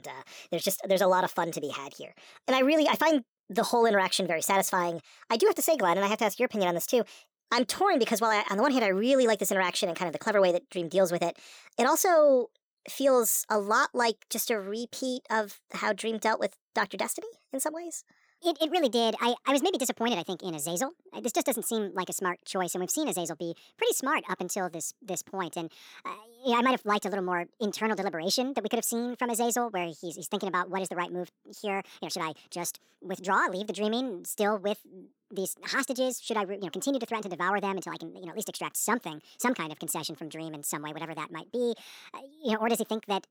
uh, there's just there's a lot of fun to be had here and i really i find the whole interaction very satisfying i do have to say glenn and i have to ask your opinion on this too I'm torn because, while I, on the one hand, I really like this interaction and kind of the clever way that Dream deals with it, it also feels a lot like just a repeat of how Dream dealt with Doctor Destiny in some ways. It it really did. I I was maybe disappointed. I think in Azazel. This just doesn't seem like a smart choice, and we've seen Azazel be pretty smart up until this this point. And uh, you know, I might have liked a little more internal deliberation that we could have seen from Azazel, where he's he's thinking about what is the right move here. You know, should I just withdraw, leave the dreaming still with? These hostages. Should I, you know, continue to threaten to devour them until I can, you know, at least extract something, some kind of concession from Dream in some way, whatever that might be, uh, you know? Or does he think that